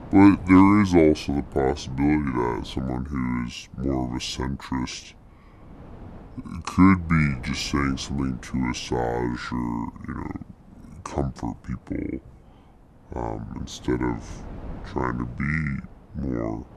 but there is also the possibility that someone who is more of a centrist could be just saying something to assuage or you know comfort people um, instead of trying to be more